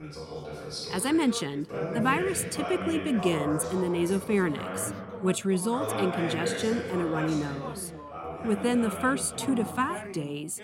As I mentioned, the virus typically begins in the nasopharynx, which results in congestion and a runny nose. Within the first two to five days,